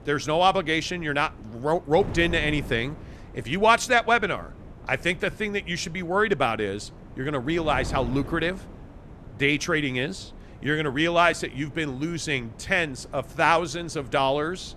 There's no obligation. You're not ro- roped into anything. If you watch that webinar, I think the thing that you should be worried about is you're going to realize how lucrative. Day trading is you're going to realize that you've been losing tens of thousands of dollars